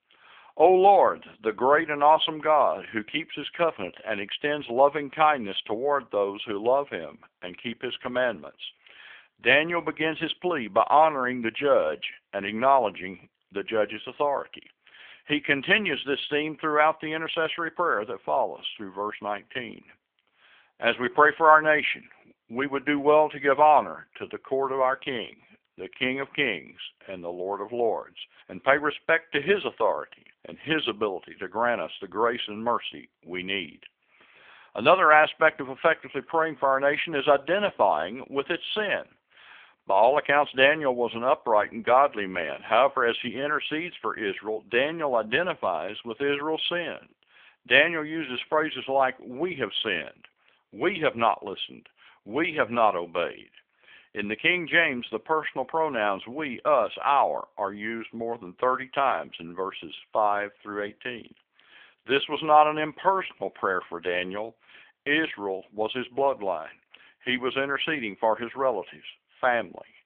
O oh Lord, the great and awesome God who keeps his covenant and extends loving kindness toward those who love him and keep his commandments. Daniel begins his plea by honoring the judge and acknowledging the judge's authority. He continues this theme throughout the intercessory prayer that follows through verse 19. As we pray for our nation, we would do well to give honor to the court of our king. The King of Kings and the Lord of Lords, and pay respect to His authority and His ability to grant us the grace and mercy we need. Another aspect of effectively praying for our nation is identifying with its sin. By all accounts, Daniel was an upright and godly man. However, as he intercedes for Israel, Daniel identifies with Israel's sin. Daniel uses phrases like, We have sinned, we have not listened, we have not obeyed. In the King James, the personal pronouns we, us, our are used more than 30 times in verses 5 through 18. This was not an impersonal prayer for Daniel. Israel was his bloodline. He was interceding for his relatives, family,